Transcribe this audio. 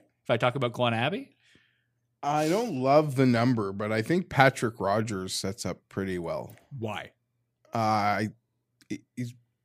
If I talk about Glen Abbey, I don't love the number, but I think Patrick Rogers sets up pretty well. Why? Uh, I, he's